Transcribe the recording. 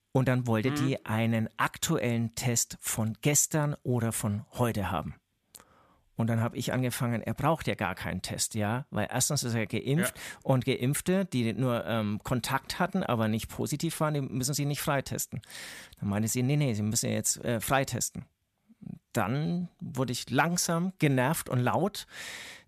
und dann wollte mhm. die einen aktuellen Test von gestern oder von heute haben. Und dann habe ich angefangen, er braucht ja gar keinen Test, ja. Weil erstens ist er geimpft ja. und geimpfte, die nur ähm, Kontakt hatten, aber nicht positiv waren, die müssen sie nicht freitesten. Dann meinte sie, nee, nee, sie müssen jetzt äh, freitesten. Dann wurde ich langsam, genervt und laut.